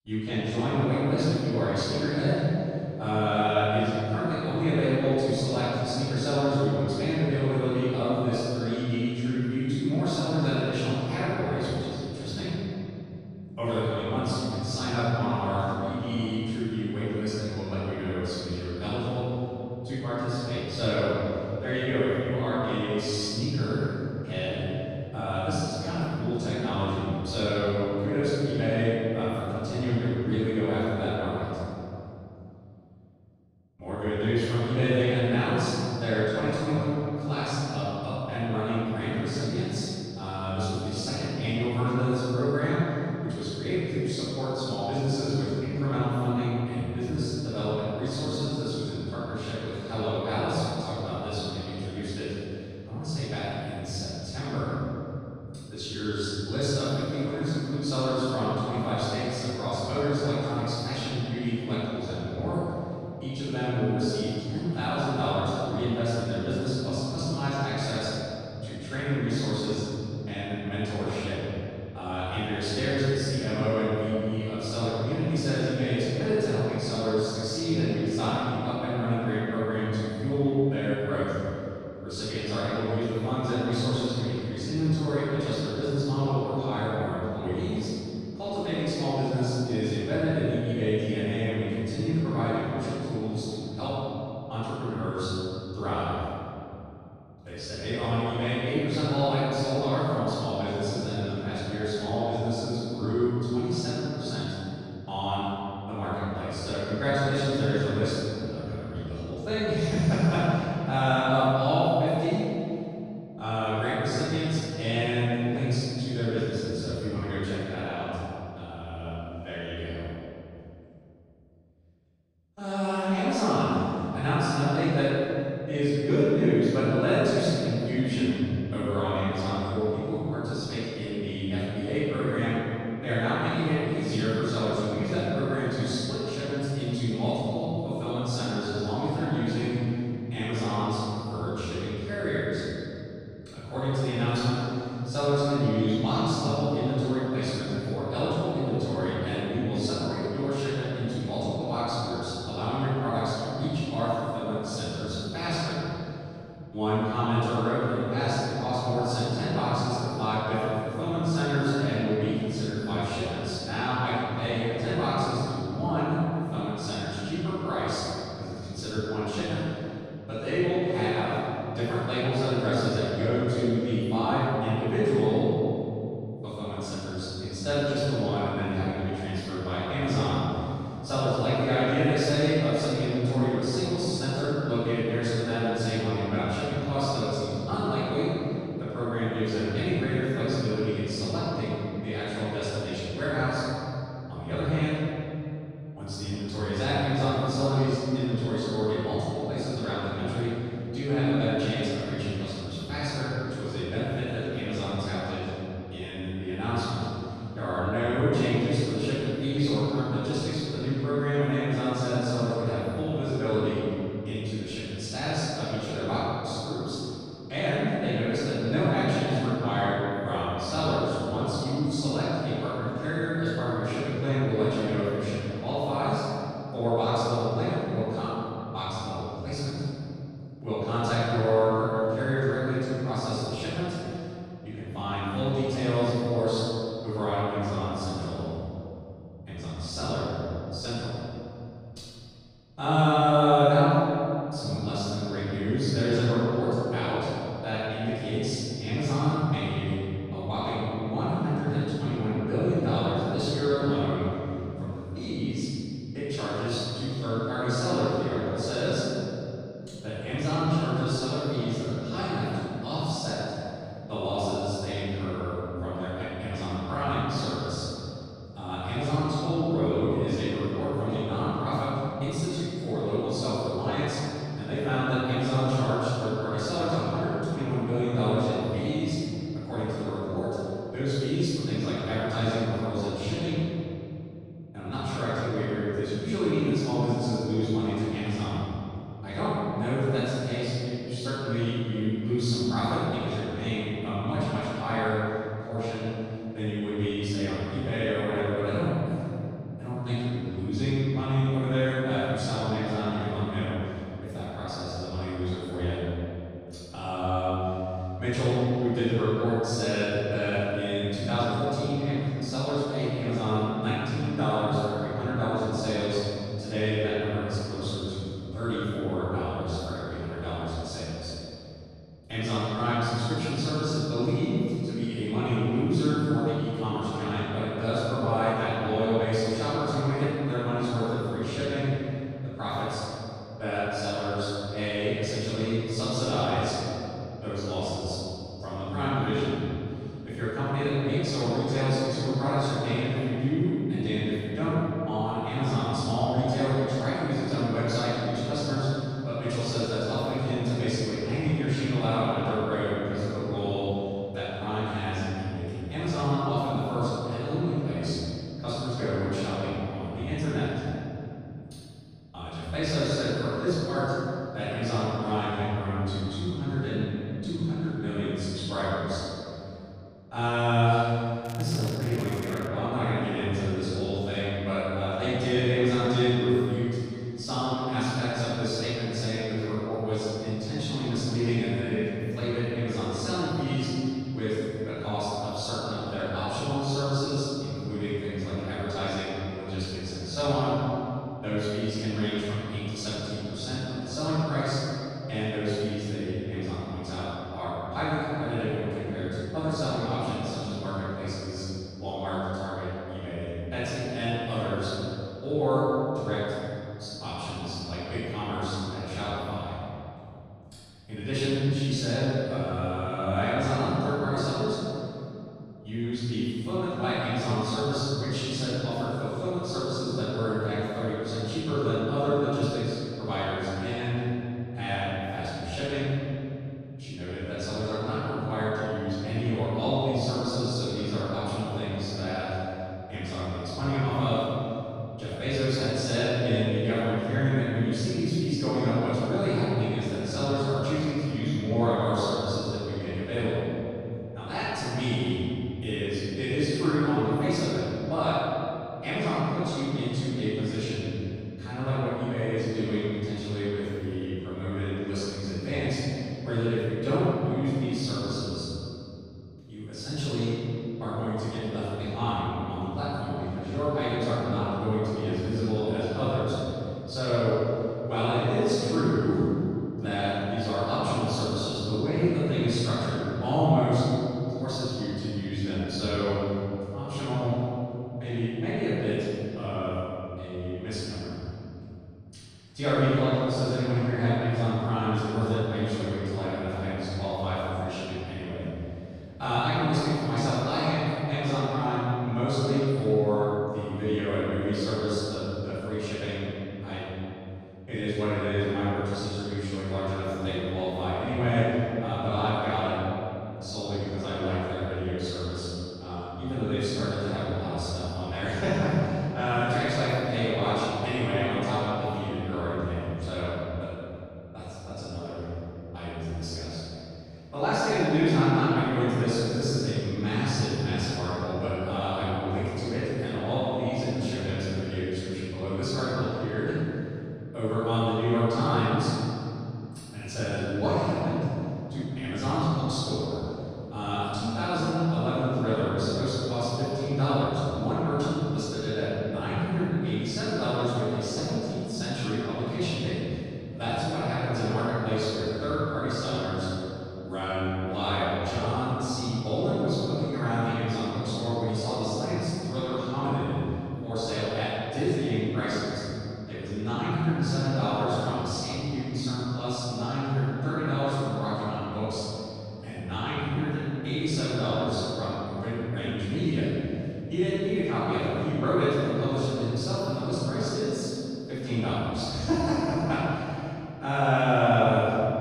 You can join the waitlist if you are a sneakerhead. Uh, it is currently only available to select sneaker sellers. We will expand availability of this 3D TrueView to more sellers and additional categories, which is interesting. Over the coming months, you can sign up on our 3D TrueView waitlist, and we'll let you know as soon as you're eligible to participate. So. There you go. If you are a sneaker head, uh, this is kind of cool technology. So, uh, kudos to eBay uh, for continuing to really go after that market. More good news from eBay they announced their 2021 class of up and running grant recipients. Uh, this was the second annual version of this program, which was created to support small businesses with incremental funding and business development resources. This was in partnership with Hello Alice. We talked about this when they introduced it, I want to say back in September. This year's list of 50 winners includes sellers from 25 states across motors, electronics, fashion, beauty, collectibles, and more. Each of them will receive $10,000 to reinvest in their business plus customized access to training resources. And mentorship. Uh, Andrea Stairs, the CMO and VP of Seller Community, says eBay is committed to helping sellers succeed, and we designed the up and running grant program to fuel their growth. Recipients are able to use the funds and resources to increase inventory, adjust their business model, or hire more employees. Cultivating small business is embedded in the eBay DNA, and we continue to provide the crucial tools to help entrepreneurs thrive. They say on eBay, 80% of all items sold are from small businesses. And in the past year, small businesses grew 27% on the marketplace. So, congratulations. There is a list. I'm not going to read the whole thing uh, of all 50 uh, grant recipients and links to their businesses. So, if you want to go check that out, uh, there you go. Uh, Amazon announced an update that. Is good news, but led to some confusion over on Amazon for people who participate in the FBA program. They are now making it easier for sellers who use that program to split shipments into multiple fulfillment centers as long as they're using Amazon's preferred shipping carriers. According to the announcement, Sellers can use box level inventory placement for eligible inventory, and we will separate your shipment into multiple box groups, allowing your products to reach our fulfillment centers faster. One commenter wrote in the past it would cost more to send 10 boxes to five different fulfillment centers and would be considered five shipments. Now I can pay the 10 boxes to one fulfillment center's cheaper price because it's considered one shipment. But they will have different labels and addresses and go to the five individual fulfillment centers instead of just the one and then having to be transferred by Amazon. Sellers like the idea, they say, of sending inventory to a single center located nearest to them and save on inbound shipping costs, though it seems unlikely the program gives them any greater flexibility in selecting the actual destination warehouse. On the other hand, once the inventory is at Amazon facilities, inventory stored in multiple places around the country do have a better chance of reaching customers faster, which was a benefit that Amazon touted in the announcement. There are no changes to the shipment fees or current logistics with the new program, and Amazon said sellers would have full visibility into the shipment status of each of their box groups and they notice that no action is required from sellers. Once you select a partnered carrier as part of your shipping plan, we'll let you know if your shipment qualifies for box level placement. We'll con- box level placement. will contact your partnered carrier directly to process the shipment. You can find full details, of course, over on Amazon Central, Amazon Seller Central. Uh, now some less than great news. There is a report out that indicates Amazon made a whopping $121 billion this year alone from the fees it charges to third party sellers. The article says that Amazon charges seller fees that are high enough to offset the losses they incur from their Amazon Prime service. Uh, Amazon Toll Road is a report from the nonprofit. Institute for Local Self Reliance, and they found that Amazon charged third party sellers $121 billion in fees. According to the report, those fees for things like advertising, referrals, and shipping, and I'm not sure I totally agree with this, usually mean that small businesses lose money to Amazon. I don't know that that's the case. You, certainly, you lose some profit because you're paying a much, much higher portion than you would be, say, on eBay or whatever, but I don't. I, I don't think you're losing money over there. Uh, if you sell on Amazon, you can let me know if that process is a money loser for you. Um, Mitchell, who did the report, said that in 2014, Am- sellers paid Amazon $19 for every $100 in sales. Today, that number is closer to $34 for every $100 in sales. Amazon's Prime subscription service is believed to be a money loser for the e commerce giant, but it does provide that loyal base of shoppers who want to get their money's worth of free shipping. The profits that sellers pay essentially subsidize those losses from the Prime division. If you're a company that makes or retails consumer products, you're damned if you do and damned if you don't. On Amazon. A small retailer could try to use its own website to reach customers, but Mitchell says that's often akin to basically hanging your shingle out on a dirt road because of the role that Prime has in making Amazon often the first and only place customers go when shopping on the internet. Uh, Jeff Bezos said, for his part, that Amazon Prime had grown to 200, and 200 million subscribers. Uh,. This is a pretty lengthy article. I'm not going to get into this whole thing, but uh, they did. Amazon did refute some aspects of this statement, saying that the report was intentionally misleading and that it conflated Amazon's selling fees with the cost of certain of their optional services, including things like advertising, logistics, and so on. Those fees can range from eight to seventeen percent of the selling price, and those fees, they Amazon points out. Are highly competitive when compared to other selling options such as Marketplaces, Walmart, Target, eBay, Etsy, and others, or direct options like BigCommerce and Shopify. In addition, she said uh, Amazon, third-party sellers use the Fulfillment by Amazon service, which she said offered fulfillment services that were in fact 30% cheaper than other logistics providers and had faster shipping she noted that sellers are not required to use any or all of these services so these are optional things that amazon makes money off of jeff bezos had said in the government hearing that when you see these fees going up what's really happening is that sellers are choosing to use more of our services that we make available now that to me is it is true on the face of it but amazon puts you into a position Kind of like what eBay is doing potentially with the promoted listings advanced, where that if you don't use these services, you essentially are going to get left behind on the platform because your items are not going to be as visible as others. So while it is true that these are optional services, the way the thing is structured almost forces you to use them. So optional, maybe maybe a bit of a misnomer. TRB Collectibles says, anyone here have Amazon Prime? Is it worth it? I usually wait till I have enough items to qualify for free shipping anyway. Uh, I can only speak for myself. I have Amazon Prime mostly for the video and movie service, the The free shipping. I It is what it is. My purchases are usually large enough that they would qualify anyway, uh, but I've got it solely because I like their video service. Uh, even though they've started to have a lot of stuff on there uh, that you actually have to pay to watch anyway, on top of the fee that you're already paying. So, but that's that's another item to discuss. The last thing in the news, and I'm not going to go into this because this is a massive, massive article, but uh, I will link to it and all of these in the show notes in the video description below. This article appeared over on the New York Times, and it says, What happened to Amazon's bookstore? Uh, a 2011 thriller was supposed to cost $15. One merchant listed it at $987 with a 17th century publication date. That's what happens in a marketplace where third party sellers run wild. John C. Boland was poking around the Amazon bookstore when he saw the science thriller Hominid for sale at dizzying prices. It was $907 from Sandy Dune Surplus, $930 from Rocky Mountain Books. And $987 from Open Range Media. He didn't need a copy of it. He wrote it and published it himself, and the list price is $15. uh,